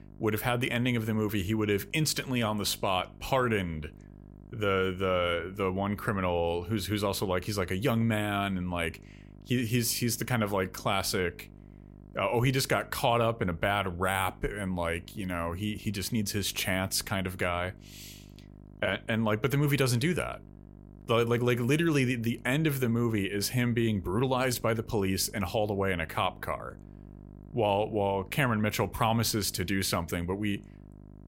would have had the ending of the movie. He would have instantly on the spot pardoned the the the one criminal who's who's also like he's like a young man and like he he's he's the kind of like classic oh he just got caught up in a bad rap and like you know he, he just needs his chance kind of guy and, and like but the movie doesn't do that like like, like literally the, the end of the movie is him being brutalized by the police and hauled away in a cop car while while Cameron Mitchell promises to do something but